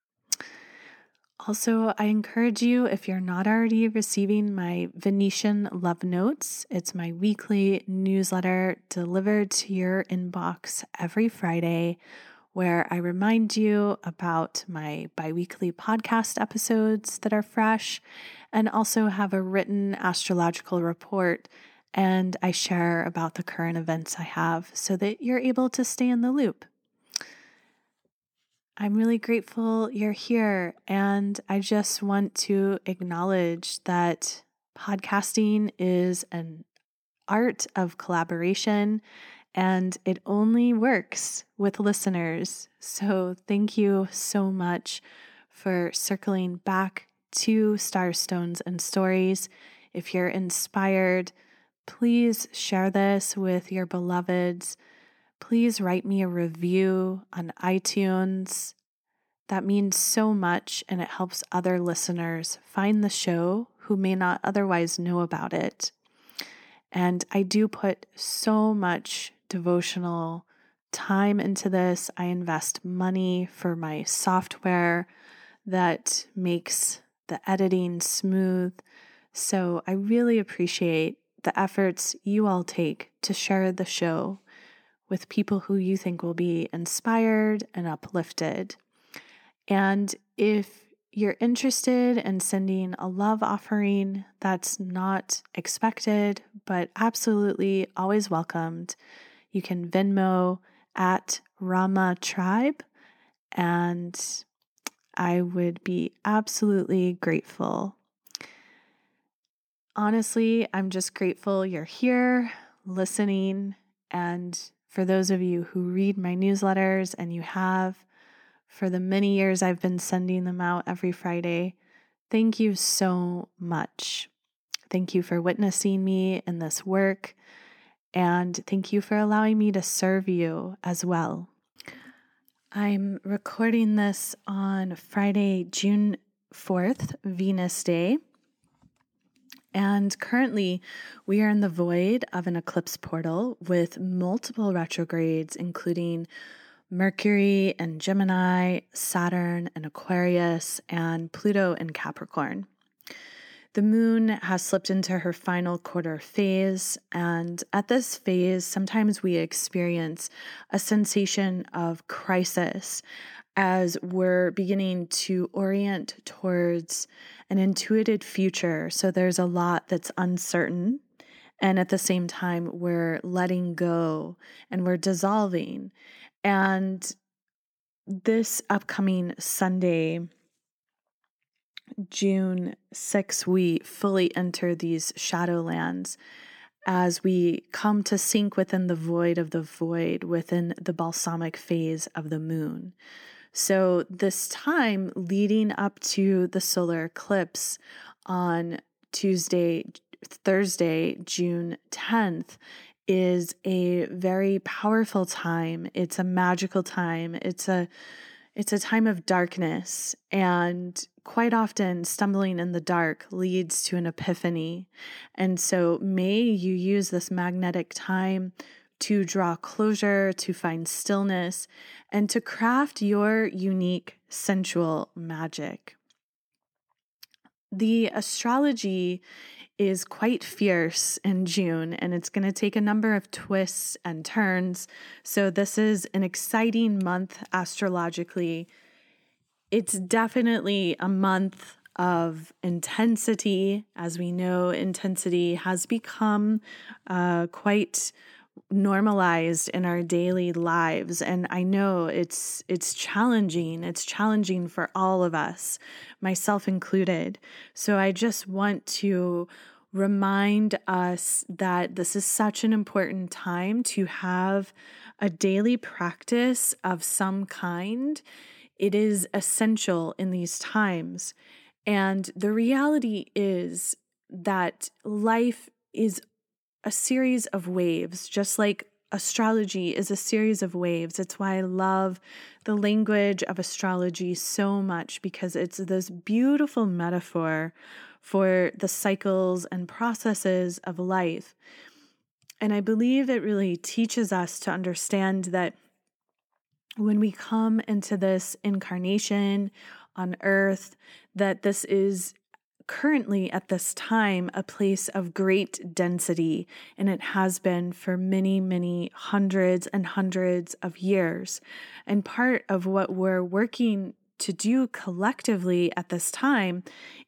Also, I encourage you if you're not already receiving my Venetian love notes. It's my weekly newsletter delivered to your inbox every Friday where I remind you about my bi-weekly podcast episodes that are fresh and also have a written astrological report and I share about the current events I have so that you're able to stay in the loop I'm really grateful you're here and I just want to acknowledge that podcasting is an art of collaboration and it only works with listeners so thank you so much for circling back two starstones and stories if you're inspired please share this with your beloveds please write me a review on iTunes that means so much and it helps other listeners find the show who may not otherwise know about it and I do put so much devotional time into this I invest money for my software that makes the editing smooth so i really appreciate the efforts you all take to share the show with people who you think will be inspired and uplifted and if you're interested in sending a love offering that's not expected but absolutely always welcomed you can venmo at rama tribe and I would be absolutely grateful. Honestly, I'm just grateful you're here listening. And for those of you who read my newsletters and you have for the many years I've been sending them out every Friday, thank you so much. Thank you for witnessing me in this work. And thank you for allowing me to serve you as well. I'm recording this on Friday, June 4th, Venus Day. And currently, we are in the void of an eclipse portal with multiple retrogrades, including Mercury and Gemini, Saturn and Aquarius, and Pluto and Capricorn. The moon has slipped into her final quarter phase. And at this phase, sometimes we experience a sensation of crisis as we're beginning to orient towards an intuited future. So there's a lot that's uncertain. And at the same time, we're letting go and we're dissolving. And this upcoming Sunday, June 6th we fully enter these shadow lands as we come to sink within the void of the void within the balsamic phase of the moon. So this time leading up to the solar eclipse on Tuesday Thursday June 10th is a very powerful time. It's a magical time. It's a it's a time of darkness and Quite often, stumbling in the dark leads to an epiphany. And so, may you use this magnetic time to draw closure, to find stillness, and to craft your unique sensual magic. The astrology is quite fierce in June, and it's going to take a number of twists and turns. So, this is an exciting month astrologically. It's definitely a month of intensity as we know intensity has become uh, quite normalized in our daily lives and I know it's it's challenging it's challenging for all of us myself included so I just want to remind us that this is such an important time to have a daily practice of some kind it is essential in these times. And the reality is that life is a series of waves, just like astrology is a series of waves. It's why I love the language of astrology so much because it's this beautiful metaphor for the cycles and processes of life. And I believe it really teaches us to understand that. When we come into this incarnation on earth, that this is currently at this time a place of great density. And it has been for many, many hundreds and hundreds of years. And part of what we're working, to do collectively at this time